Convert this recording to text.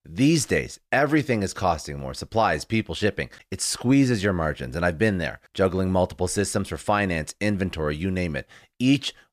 these days, everything is costing more supplies, people, shipping. It squeezes your margins. And I've been there juggling multiple systems for finance, inventory, you name it, each